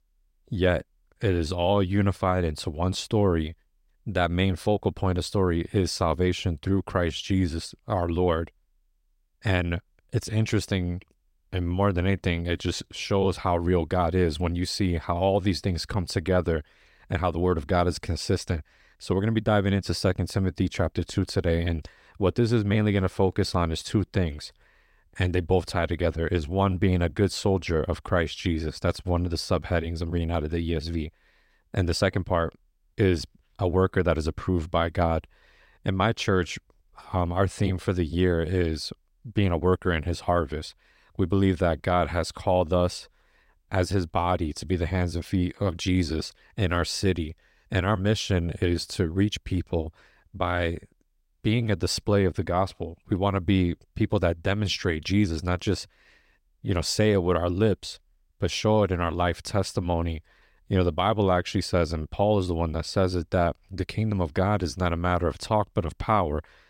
yet it is all unified into one story. That main focal point of story is salvation through Christ Jesus, our Lord. And it's interesting and more than anything, it just shows how real God is when you see how all these things come together and how the word of God is consistent. So we're gonna be diving into Second Timothy chapter two today. And what this is mainly gonna focus on is two things. And they both tie together is one being a good soldier of Christ Jesus. That's one of the subheadings I'm reading out of the ESV. And the second part is a worker that is approved by God. In my church, um, our theme for the year is being a worker in his harvest, we believe that God has called us as his body to be the hands and feet of Jesus in our city. And our mission is to reach people by being a display of the gospel. We want to be people that demonstrate Jesus, not just, you know, say it with our lips, but show it in our life testimony. You know, the Bible actually says, and Paul is the one that says it, that the kingdom of God is not a matter of talk, but of power